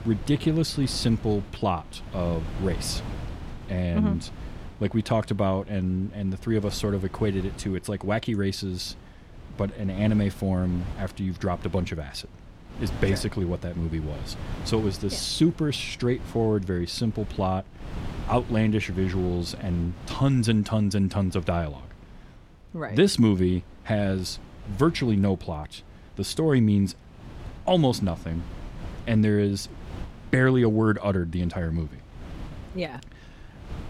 ridiculously simple plot of race and uh-huh. like we talked about and and the three of us sort of equated it to it's like wacky races but an anime form after you've dropped a bunch of acid is basically right. what that movie was. So it was this yeah. super straightforward, very simple plot, outlandish visuals, and tons and tons and tons of dialogue. Right. This movie has virtually no plot. The story means almost nothing. And there is barely a word uttered the entire movie. Yeah.